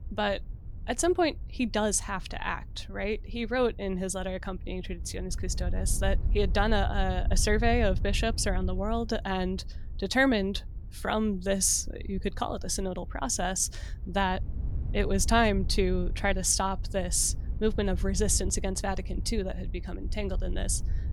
but at some point, he does have to act, right? he wrote in his letter accompanying tradiciones custodes that he had done a, a survey of bishops around the world and determined from this, you could call it a synodal process, that it was time to try to stop this movement of resistance against vatican ii that had become entangled in this.